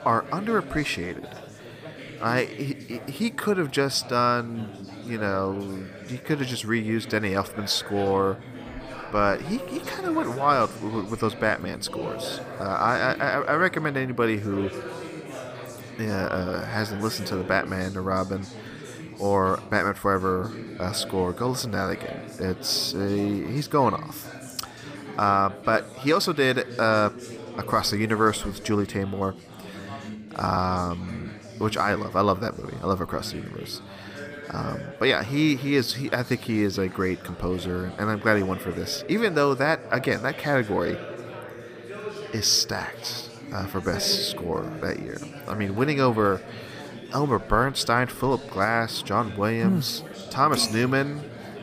are underappreciated. I he, he could have just done you know he could have just reused Denny Elfman's score, but he, he kind of went wild with, with those Batman scores. Uh, I, I I recommend anybody who. Uh, hasn't listened to the Batman or Robin or Batman forever uh, score go listen to that again it's a, he's going off uh but he also did uh, across the universe with Julie Tamor um which I love I love that movie I love across the universe um but yeah he he is he, I think he is a great composer and, and I'm glad he won for this even though that again that category is stacked. Uh, for best score that year, I mean, winning over Elmer Bernstein, Philip Glass, John Williams, mm. Thomas damn. Newman,